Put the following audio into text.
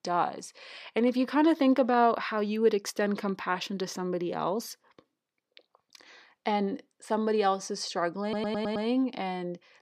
does and if you kind of think about how you would extend compassion to somebody else and somebody else is struggling and